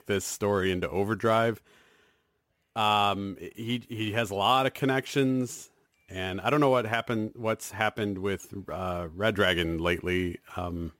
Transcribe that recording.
this story into overdrive um he he has a lot of connections and I don't know what happened. What's happened with uh, Red Dragon lately? Um,